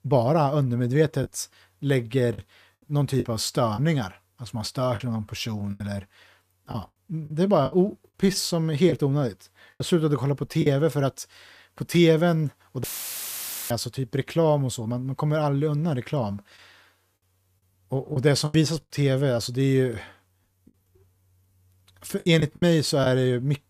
bara undermedvetet lägger någon typ av störningar. Alltså man stör sig någon person eller ja, det är bara o- piss som är helt onödigt. Jag slutade kolla på tv för att på tv, och där alltså typ reklam och så, man, man kommer aldrig undan reklam. Och, och det som visas på tv, alltså det är ju... För enligt mig så är det ju